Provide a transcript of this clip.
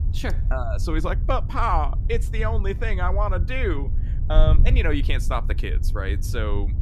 sure uh, so he's like but pa it's the only thing i want to do um, and you know you can't stop the kids right so